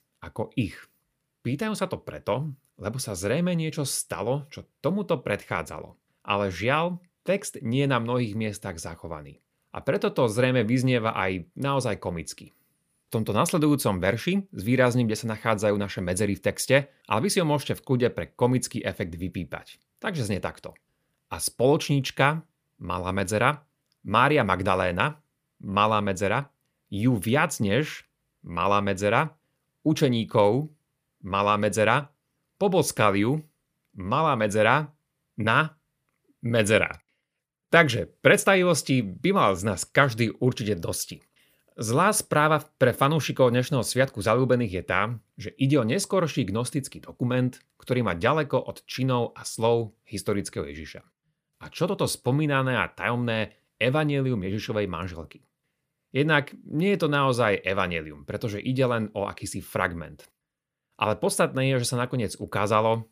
ako ich. Pýtajú sa to preto, lebo sa zrejme niečo stalo, čo tomuto predchádzalo. Ale žiaľ, text nie je na mnohých miestach zachovaný a preto to zrejme vyznieva aj naozaj komicky. V tomto nasledujúcom verši zvýrazním, kde sa nachádzajú naše medzery v texte, a vy si ho môžete v kude pre komický efekt vypípať. Takže znie takto. A spoločníčka, malá medzera, Mária Magdaléna, malá medzera, ju viac než, malá medzera, učeníkov, malá medzera, poboskaliu, malá medzera, na medzera. Takže, predstavivosti by mal z nás každý určite dosti. Zlá správa pre fanúšikov dnešného Sviatku zalúbených je tá, že ide o neskorší gnostický dokument, ktorý má ďaleko od činov a slov historického Ježiša. A čo toto spomínané a tajomné evanelium Ježišovej manželky? Jednak nie je to naozaj evanelium, pretože ide len o akýsi fragment. Ale podstatné je, že sa nakoniec ukázalo,